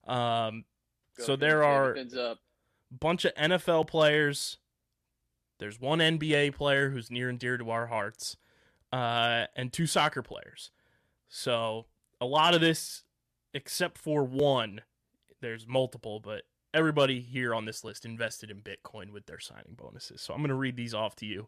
so there are a bunch of NFL players. There's one NBA player who's near and dear to our hearts. Uh, and two soccer players. So a lot of this except for one. There's multiple, but Everybody here on this list invested in Bitcoin with their signing bonuses. So I'm going to read these off to you.